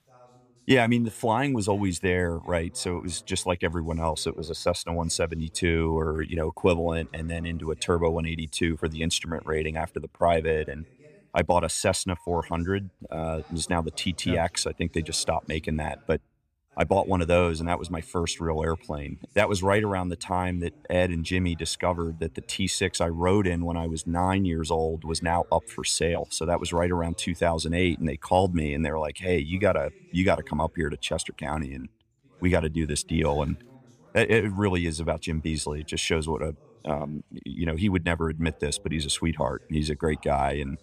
yeah. I mean, the flying was always there, right? So it was just like everyone else. It was a Cessna 172 or, you know, equivalent, and then into a turbo 182 for the instrument rating after the private. And I bought a Cessna 400, uh, is now the TTX. Yeah. I think they just stopped making that, but I bought one of those and that was my first real airplane. That was right around the time that Ed and Jimmy discovered that the T6 I rode in when I was nine years old was now up for sale. So that was right around 2008. And they called me and they were like, Hey, you gotta, you gotta come up here to Chester County and we got to do this deal. And it really is about Jim Beasley. It just shows what a, um, you know, he would never admit this, but he's a sweetheart and he's a great guy. And